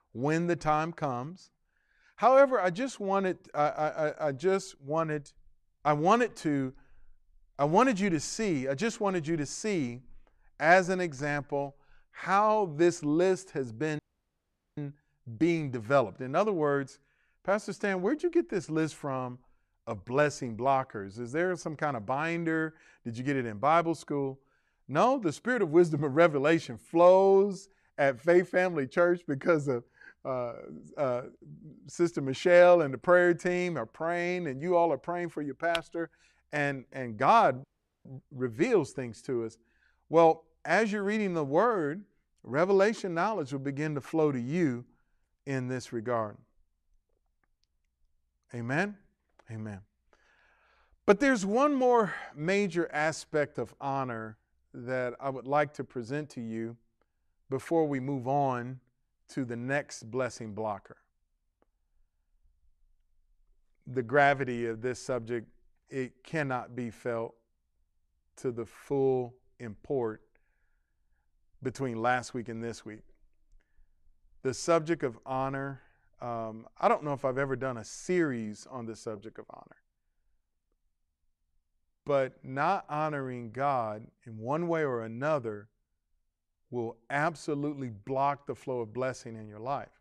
when the time comes. However, I just wanted, I, I, I just wanted, I wanted to, I wanted you to see, I just wanted you to see as an example how this list has been being developed. In other words, Pastor Stan, where'd you get this list from of blessing blockers? Is there some kind of binder? Did you get it in Bible school? No, the spirit of wisdom and revelation flows at Faith Family Church because of. Uh, uh, Sister Michelle and the prayer team are praying, and you all are praying for your pastor, and, and God reveals things to us. Well, as you're reading the Word, revelation knowledge will begin to flow to you in this regard. Amen? Amen. But there's one more major aspect of honor that I would like to present to you before we move on. To the next blessing blocker. The gravity of this subject, it cannot be felt to the full import between last week and this week. The subject of honor, um, I don't know if I've ever done a series on the subject of honor, but not honoring God in one way or another. Will absolutely block the flow of blessing in your life.